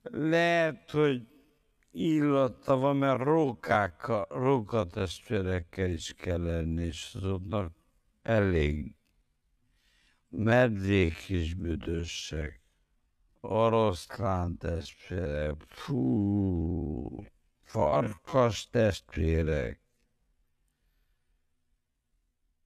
Lehet, hogy illata van, mert rókák, rókatestvérekkel is kell lenni, és azoknak elég medvék is büdösek. Oroszlán testvérek, fú, farkas testvérek,